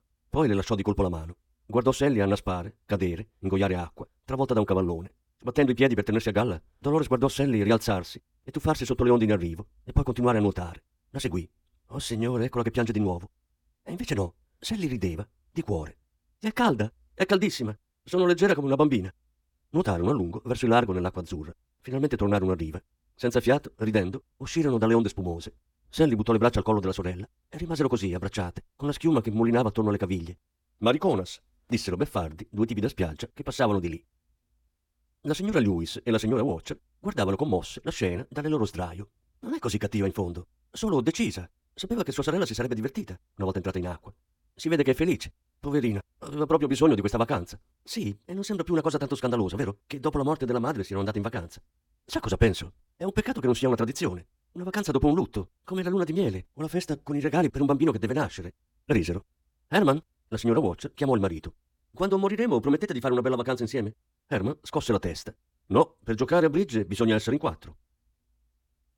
poi le lasciò di colpo la mano. Guardò Sally a cadere. Ingoiare acqua, travolta da un cavallone. Battendo i piedi per tenersi a galla, Dolores guardò Sally rialzarsi e tuffarsi sotto le onde in arrivo e poi continuare a nuotare. La seguì. Oh signore, eccola che piange di nuovo! E invece no, Sally rideva, di cuore. È calda! È caldissima! Sono leggera come una bambina! Nuotarono a lungo verso il largo nell'acqua azzurra. Finalmente tornarono a riva. Senza fiato, ridendo, uscirono dalle onde spumose. Sally buttò le braccia al collo della sorella e rimasero così abbracciate, con la schiuma che molinava attorno alle caviglie. Mariconas, dissero Beffardi, due tipi da spiaggia che passavano di lì. La signora Lewis e la signora Watcher guardavano commosse la scena dalle loro sdraio. Non è così cattiva in fondo. Solo decisa. Sapeva che sua sorella si sarebbe divertita una volta entrata in acqua. Si vede che è felice. Poverina, aveva proprio bisogno di questa vacanza. Sì, e non sembra più una cosa tanto scandalosa, vero? Che dopo la morte della madre siano andate in vacanza. SA cosa penso? È un peccato che non sia una tradizione. Una vacanza dopo un lutto, come la luna di miele. Ho la festa con i regali per un bambino che deve nascere. Risero. Herman, la signora Watch, chiamò il marito. Quando moriremo promettete di fare una bella vacanza insieme? Herman scosse la testa. No, per giocare a brigge bisogna essere in quattro.